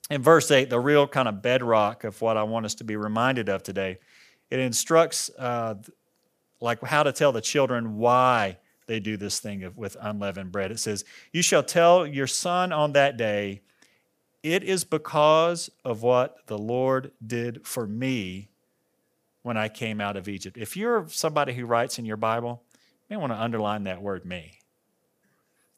in verse eight the real kind of bedrock of what I want us to be reminded of today. It instructs uh, like how to tell the children why. They do this thing with unleavened bread. It says, "You shall tell your son on that day, it is because of what the Lord did for me when I came out of Egypt. If you're somebody who writes in your Bible, you may want to underline that word me.